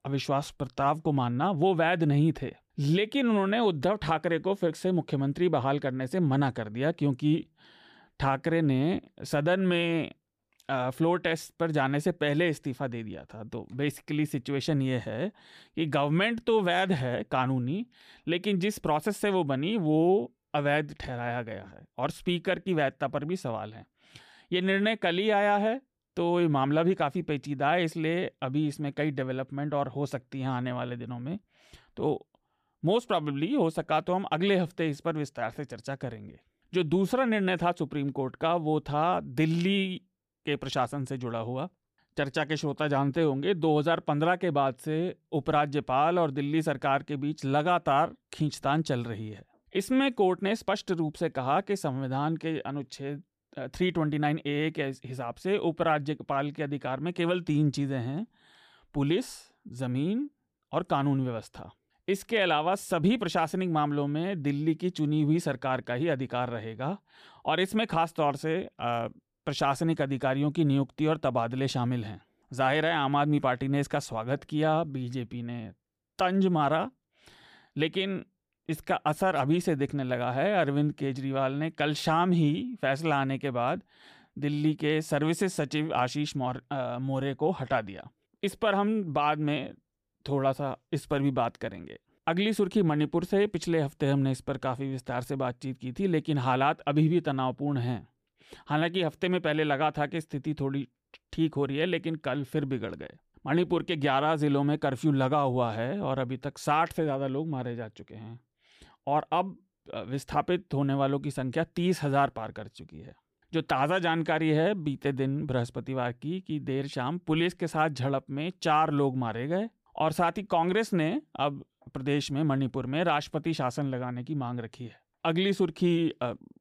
अविश्वास प्रताव को मानना वो वैध नहीं थे लेकिन उन्होंने उद्धव ठाकरे को फिर से मुख्यमंत्री बहाल करने से मना कर दिया क्योंकि ठाकरे ने सदन में फ्लोर टेस्ट पर जाने से पहले इस्तीफा दे दिया था तो बेसिकली सिचुएशन ये है कि गवर्नमेंट तो वैध है कानूनी लेकिन जिस प्रोसेस से वो बनी वो अवैध ठहराया गया है और स्पीकर की वैधता पर भी सवाल है ये निर्णय कल ही आया है तो ये मामला भी काफी पेचीदा है इसलिए अभी इसमें कई डेवलपमेंट और हो सकती हैं आने वाले दिनों में तो मोस्ट प्रॉब्ली हो सका तो हम अगले हफ्ते इस पर विस्तार से चर्चा करेंगे जो दूसरा निर्णय था सुप्रीम कोर्ट का वो था दिल्ली के प्रशासन से जुड़ा हुआ चर्चा के श्रोता जानते होंगे 2015 के बाद से उपराज्यपाल और दिल्ली सरकार के बीच लगातार खींचतान चल रही है इसमें कोर्ट ने स्पष्ट रूप से कहा कि संविधान के अनुच्छेद थ्री ए के हिसाब से उपराज्यपाल के अधिकार में केवल तीन चीज़ें हैं पुलिस जमीन और कानून व्यवस्था इसके अलावा सभी प्रशासनिक मामलों में दिल्ली की चुनी हुई सरकार का ही अधिकार रहेगा और इसमें खास तौर से प्रशासनिक अधिकारियों की नियुक्ति और तबादले शामिल हैं जाहिर है, है आम आदमी पार्टी ने इसका स्वागत किया बीजेपी ने तंज मारा लेकिन इसका असर अभी से दिखने लगा है अरविंद केजरीवाल ने कल शाम ही फैसला आने के के बाद बाद दिल्ली सर्विसेज सचिव आशीष मोरे को हटा दिया इस इस पर पर हम बाद में थोड़ा सा इस पर भी बात करेंगे अगली सुर्खी मणिपुर से पिछले हफ्ते हमने इस पर काफी विस्तार से बातचीत की थी लेकिन हालात अभी भी तनावपूर्ण हैं हालांकि हफ्ते में पहले लगा था कि स्थिति थोड़ी ठीक हो रही है लेकिन कल फिर बिगड़ गए मणिपुर के 11 जिलों में कर्फ्यू लगा हुआ है और अभी तक 60 से ज्यादा लोग मारे जा चुके हैं और अब विस्थापित होने वालों की संख्या तीस हजार पार कर चुकी है जो ताजा जानकारी है बीते दिन की कि देर शाम पुलिस के साथ ही कांग्रेस ने अब प्रदेश में मणिपुर में राष्ट्रपति शासन लगाने की मांग रखी है अगली सुर्खी